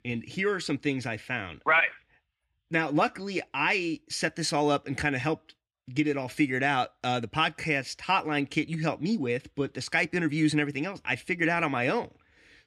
and here are some things i found right now luckily i set this all up and kind of helped get it all figured out uh, the podcast hotline kit you helped me with but the skype interviews and everything else i figured out on my own